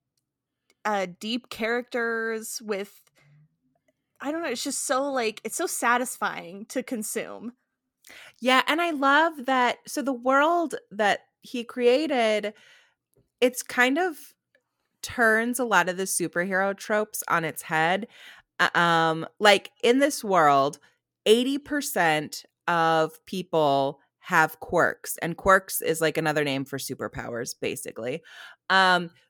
uh deep characters with I don't know it's just so like it's so satisfying to consume. Yeah, and I love that so the world that he created it's kind of turns a lot of the superhero tropes on its head. Um like in this world 80% of people have quirks and quirks is like another name for superpowers basically um